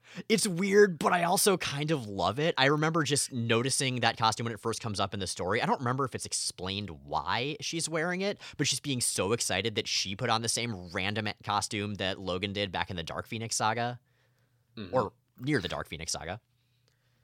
It's weird, but I also kind of love it. I remember just noticing that costume when it first comes up in the story. I don't remember if it's explained why she's wearing it, but she's being so excited that she put on the same random costume that Logan did back in the Dark Phoenix saga mm-hmm. or near the Dark Phoenix saga.